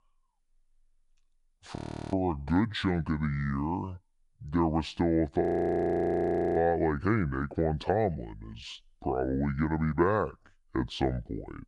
for a good chunk of the year. There was still a thought like, hey, Naquan Tomlin is probably going to be back at some